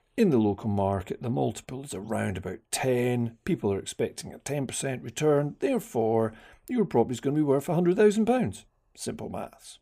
in the local market. The multiple is around about ten. People are expecting a ten percent return. Therefore, your property is going to be worth hundred thousand pounds. Simple maths.